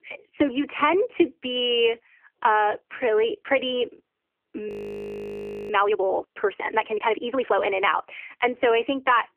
so you tend to be a uh, pretty pretty Malleable person that can kind of easily flow in and out. And so I think that